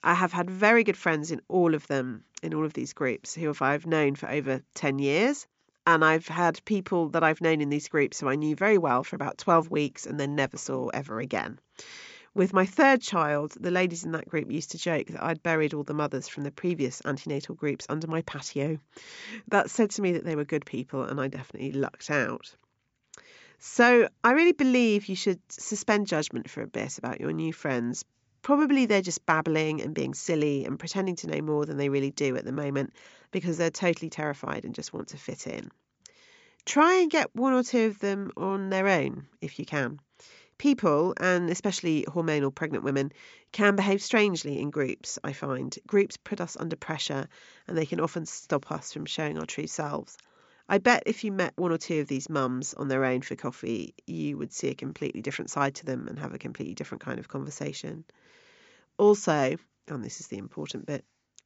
I have had very good friends in all of them, in all of these groups, who if I've known for over 10 years. And I've had people that I've known in these groups who I knew very well for about 12 weeks and then never saw ever again. With my third child, the ladies in that group used to joke that I'd buried all the mothers from the previous antenatal groups under my patio. That said to me that they were good people and I definitely lucked out. So I really believe you should suspend judgment for a bit about your new friends. Probably they're just babbling and being silly and pretending to know more than they really do at the moment because they're totally terrified and just want to fit in. Try and get one or two of them on their own if you can. People, and especially hormonal pregnant women, can behave strangely in groups, I find. Groups put us under pressure and they can often stop us from showing our true selves. I bet if you met one or two of these mums on their own for coffee, you would see a completely different side to them and have a completely different kind of conversation. Also, and this is the important bit,